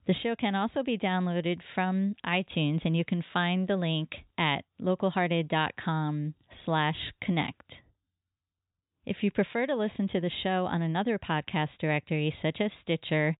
The show can also be downloaded from iTunes and you can find the link at localhearted.com/connect. If you prefer to listen to the show on another podcast directory such as Stitcher,